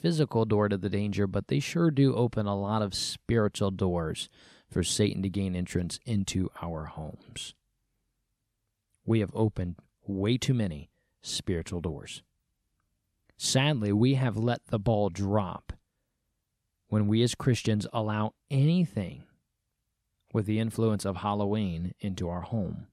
door to the danger, but they sure do open a lot of spiritual doors for Satan to gain entrance into our homes. We have opened way too many spiritual doors. Sadly, we have let the ball drop. When we as Christians allow anything with the influence of Halloween into our home.